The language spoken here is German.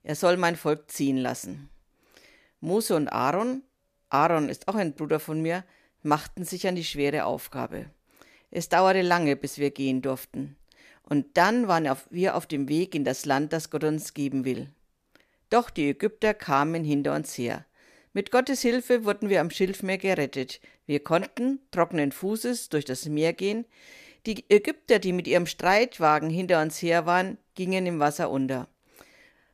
er soll mein Volk ziehen lassen. Mose und Aaron, Aaron ist auch ein Bruder von mir, machten sich an die schwere Aufgabe. Es dauerte lange, bis wir gehen durften. Und dann waren wir auf dem Weg in das Land, das Gott uns geben will. Doch die Ägypter kamen hinter uns her. Mit Gottes Hilfe wurden wir am Schilfmeer gerettet. Wir konnten trockenen Fußes durch das Meer gehen. Die Ägypter, die mit ihrem Streitwagen hinter uns her waren, gingen im Wasser unter.